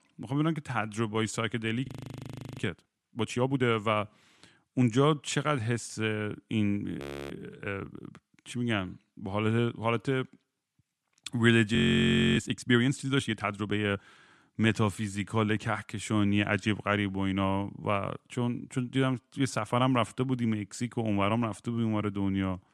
مخواستم ببینم که تجربه های سایکدلیکت با چیا بوده و اونجا چقدر حس این اه، اه، چی میگن به حالت حالت experience اکسپیرینس چیزی داشت یه تجربه متافیزیکال کهکشانی عجیب غریب و اینا و چون چون دیدم یه سفرم رفته بودیم مکزیک و اونورم رفته بودیم اونور دنیا